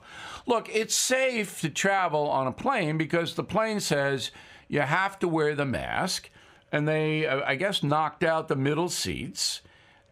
Look, it's safe to travel on a plane because the plane says you have to wear the mask. And they, I guess, knocked out the middle seats.